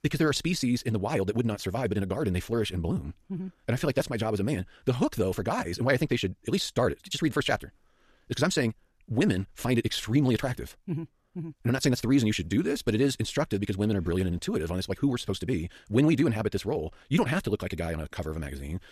because there are species in the wild that would not survive, but in a garden they flourish and bloom. Mm-hmm. And I feel like that's my job as a man. The hook, though, for guys and why I think they should at least start it, just read the first chapter, is because I'm saying women find it extremely attractive. Mm-hmm. Mm-hmm. And I'm not saying that's the reason you should do this, but it is instructive because women are brilliant and intuitive on this, like who we're supposed to be. When we do inhabit this role, you don't have to look like a guy on a cover of a magazine,